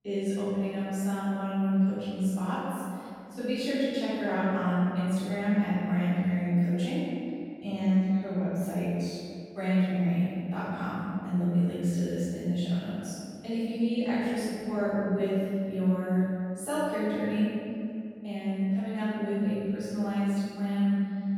is opening up some one-on-one coaching spots so be sure to check her out on instagram at brand mary coaching and her website brandmary.com and there'll be links to this in the show notes and if you need extra support with your self-care journey and coming up with a personalized plan